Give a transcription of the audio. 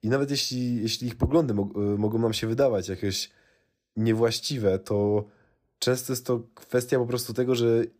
I nawet jeśli, jeśli ich poglądy mogą nam się wydawać jakieś niewłaściwe, to często jest to kwestia po prostu tego, że